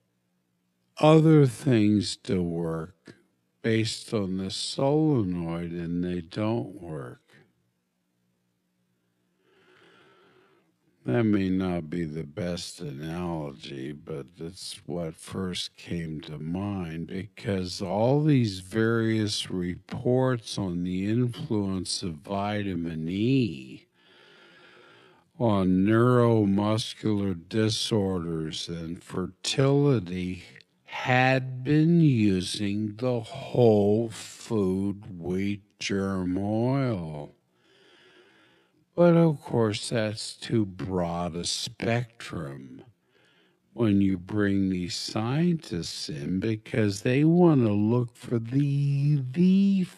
other things to work based on the solenoid and they don't work. That may not be the best analogy, but it's what first came to mind because all these various reports on the influence of vitamin E on neuromuscular disorders and fertility had been using the whole food wheat germ oil. But of course, that's too broad a spectrum when you bring these scientists in because they want to look for the, the